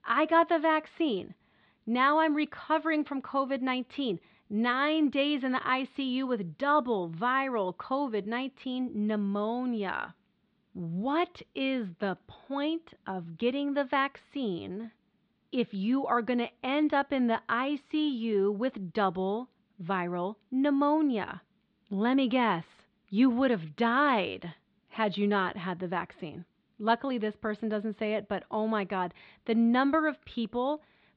I got the vaccine. Now I'm recovering from COVID 19. Nine days in the ICU with double viral COVID 19 pneumonia. What is the point of getting the vaccine if you are going to end up in the ICU with double viral pneumonia? Let me guess, you would have died had you not had the vaccine. Luckily, this person doesn't say it, but oh my God, the number of people